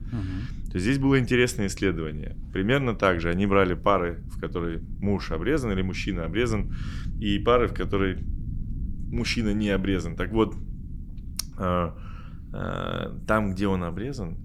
угу. то здесь было интересное исследование. Примерно так же они брали пары, в которые муж обрезан или мужчина обрезан, и пары, в которые мужчина не обрезан. Так вот там, где он обрезан,